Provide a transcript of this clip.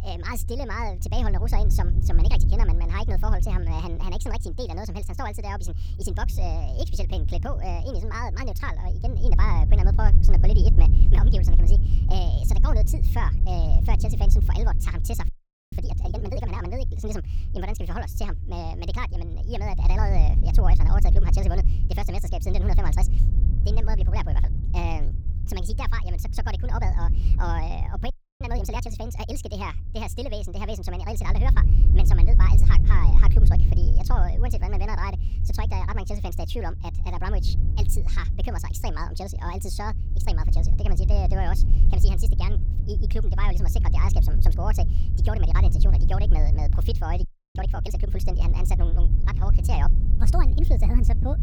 øh, meget stille, meget tilbageholdende Russer ind, som, som man ikke rigtig kender. Man man har ikke noget forhold til ham. Han han er ikke sådan rigtig en del af noget som helst. Han står altid deroppe i sin i sin box, øh, ikke specielt pænt klædt på, øh, egentlig sådan meget meget neutral. Og igen, en der bare på en eller anden måde prøver sådan at gå lidt i et med med omgivelserne, kan man sige. Øh, så der går noget tid før øh, før at Chelsea fansen for alvor tager ham til sig, fordi at at igen, man ved ikke hvem han er og man ved ikke sådan ligesom, jamen, hvordan skal vi forholde os til ham men det er klart jamen i og med at at allerede ja, to år efter han har overtaget klubben har Chelsea vundet det første mesterskab siden det det er en nem måde at blive populær på i hvert fald så man kan sige at derfra jamen så, så går det kun opad og, og og på en eller anden måde jamen så lærer Chelsea's fans at elske det her det her stille væsen, det her væsen, som man i regel set aldrig hører fra, men som man ved bare altid har, har, har klubbens ryg. Fordi jeg tror, uanset hvordan man vender at dreje det, så tror jeg ikke, der er ret mange Chelsea-fans, der er i tvivl om, at, at Abramovich altid har bekymret sig ekstremt meget om Chelsea, og altid sørget ekstremt meget for Chelsea, og det kan man sige, det, det var jo også kan man sige, hans sidste gerning i, i klubben, det var jo ligesom at sikre at det ejerskab som, som skulle overtage, de gjorde det med de rette intentioner, de gjorde det ikke med med profit for øje, de gjorde det ikke for at gældsætte klubben fuldstændig, han, han satte nogle, nogle ret hårde kriterier op. Hvor stor en indflydelse havde han så på